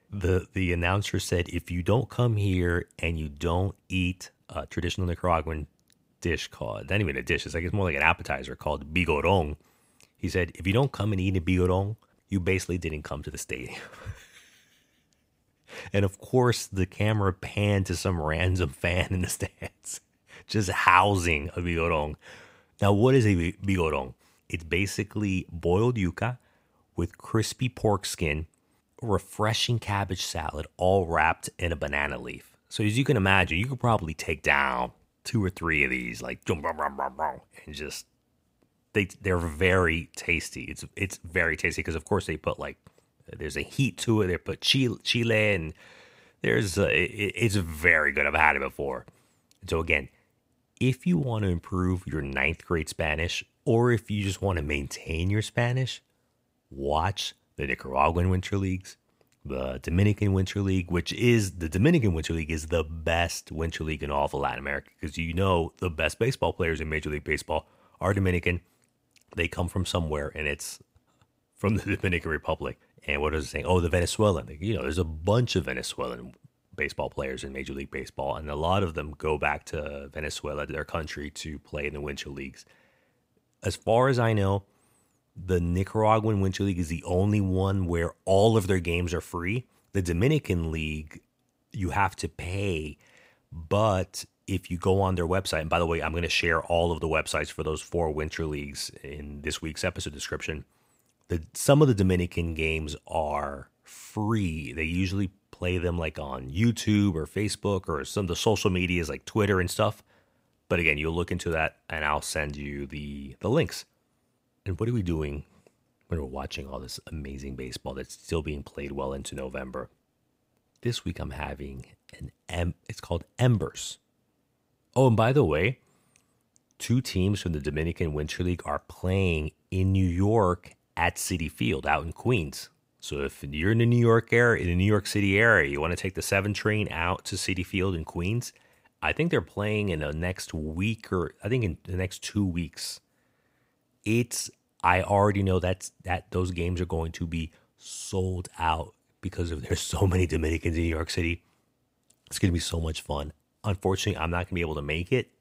the The announcer said, "If you don't come here and you don't eat a traditional Nicaraguan dish called, not even a dish, it's like it's more like an appetizer called Bigorong," he said, "If you don't come and eat a Bigorong, you basically didn't come to the stadium." And of course, the camera panned to some random fan in the stands, just housing a bigorong. Now, what is a bigorong? It's basically boiled yuca with crispy pork skin, a refreshing cabbage salad, all wrapped in a banana leaf. So, as you can imagine, you could probably take down two or three of these, like, and just. They, they're they very tasty. It's, it's very tasty because, of course, they put like. There's a heat to it. They put Chile, Chile and there's a, it, it's very good. I've had it before. So, again, if you want to improve your ninth grade Spanish or if you just want to maintain your Spanish, watch the Nicaraguan Winter Leagues, the Dominican Winter League, which is the Dominican Winter League, is the best Winter League in all of Latin America because you know the best baseball players in Major League Baseball are Dominican. They come from somewhere and it's from the Dominican Republic. And what does it saying? Oh, the Venezuelan. Like, you know, there's a bunch of Venezuelan baseball players in Major League Baseball, and a lot of them go back to Venezuela, their country, to play in the Winter Leagues. As far as I know, the Nicaraguan Winter League is the only one where all of their games are free. The Dominican League, you have to pay. But if you go on their website, and by the way, I'm going to share all of the websites for those four Winter Leagues in this week's episode description. The, some of the Dominican games are free. They usually play them like on YouTube or Facebook or some of the social medias like Twitter and stuff. But again, you'll look into that and I'll send you the, the links. And what are we doing when we're watching all this amazing baseball that's still being played well into November? This week I'm having an M, it's called Embers. Oh, and by the way, two teams from the Dominican Winter League are playing in New York. At City Field out in Queens. So if you're in the New York area, in the New York City area, you want to take the seven train out to City Field in Queens. I think they're playing in the next week or I think in the next two weeks. It's I already know that's that those games are going to be sold out because if there's so many Dominicans in New York City. It's going to be so much fun. Unfortunately, I'm not going to be able to make it.